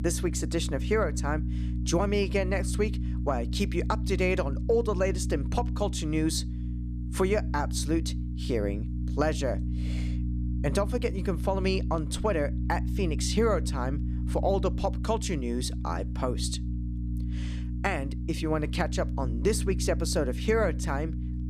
this week's edition of Hero Time. Join me again next week where I keep you up to date on all the latest in pop culture news for your absolute hearing pleasure. And don't forget you can follow me on Twitter at Phoenix Hero Time for all the pop culture news I post. And if you want to catch up on this week's episode of Hero Time,